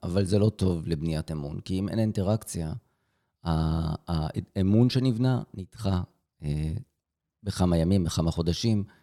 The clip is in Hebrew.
אבל זה לא טוב לבניית אמון, כי אם אין אינטרא� האמון שנבנה נדחה אה, בכמה ימים, בכמה חודשים,